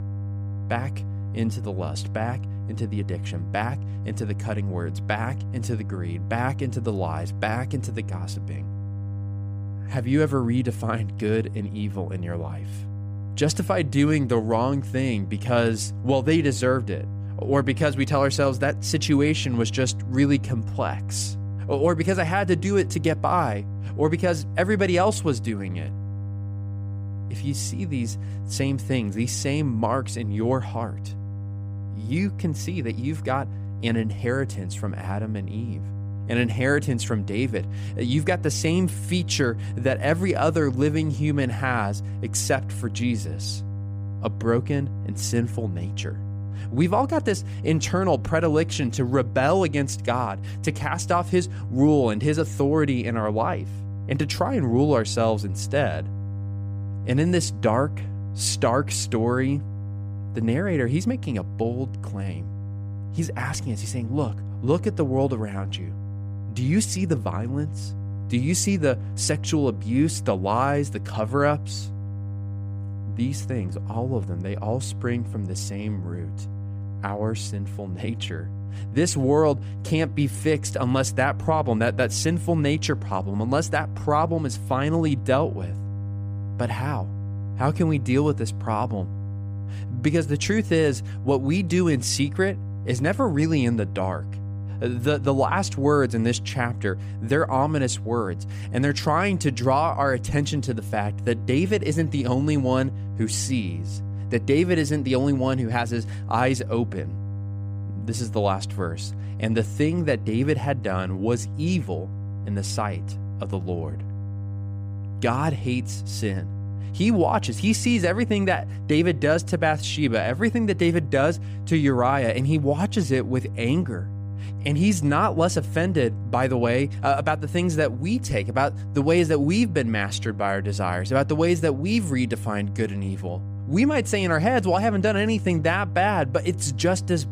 Back into the lust, back into the addiction, back into the cutting words, back into the greed, back into the lies, back into the gossiping. Have you ever redefined good and evil in your life? Justify doing the wrong thing because, well, they deserved it, or because we tell ourselves that situation was just really complex, or because I had to do it to get by, or because everybody else was doing it. If you see these same things, these same marks in your heart, you can see that you've got an inheritance from Adam and Eve an inheritance from David. You've got the same feature that every other living human has except for Jesus, a broken and sinful nature. We've all got this internal predilection to rebel against God, to cast off his rule and his authority in our life and to try and rule ourselves instead. And in this dark, stark story, the narrator, he's making a bold claim. He's asking us, he's saying, look, look at the world around you. Do you see the violence? Do you see the sexual abuse, the lies, the cover ups? These things, all of them, they all spring from the same root our sinful nature. This world can't be fixed unless that problem, that, that sinful nature problem, unless that problem is finally dealt with. But how? How can we deal with this problem? Because the truth is, what we do in secret is never really in the dark. The, the last words in this chapter they're ominous words and they're trying to draw our attention to the fact that david isn't the only one who sees that david isn't the only one who has his eyes open this is the last verse and the thing that david had done was evil in the sight of the lord god hates sin he watches he sees everything that david does to bathsheba everything that david does to uriah and he watches it with anger and he's not less offended, by the way, uh, about the things that we take, about the ways that we've been mastered by our desires, about the ways that we've redefined good and evil. We might say in our heads, Well, I haven't done anything that bad, but it's just as